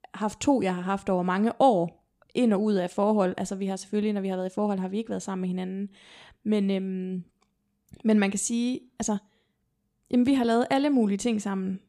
haft to, jeg har haft over mange år, ind og ud af forhold. Altså vi har selvfølgelig, når vi har været i forhold, har vi ikke været sammen med hinanden. Men, øhm, men man kan sige, altså, jamen, vi har lavet alle mulige ting sammen,